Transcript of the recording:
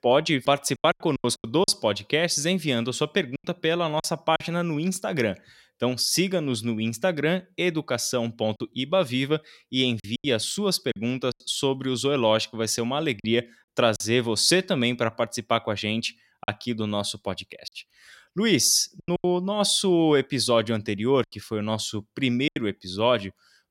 pode participar conosco dos podcasts enviando a sua pergunta pela nossa página no Instagram. Então, siga-nos no Instagram, educação.ibaviva, e envie as suas perguntas sobre o Zoelógico. Vai ser uma alegria trazer você também para participar com a gente. Aqui do nosso podcast. Luiz, no nosso episódio anterior, que foi o nosso primeiro episódio,